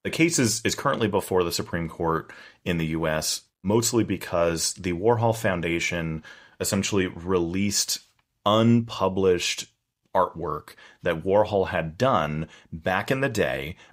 the case is, is currently before the Supreme Court in the US, mostly because the Warhol Foundation essentially released unpublished artwork that Warhol had done back in the day